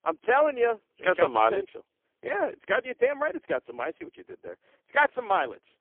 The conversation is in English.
I'm telling you. It's, it's got, got some potential. mileage. Yeah, it's got, you're damn right, it's got some I see what you did there. It's got some mileage.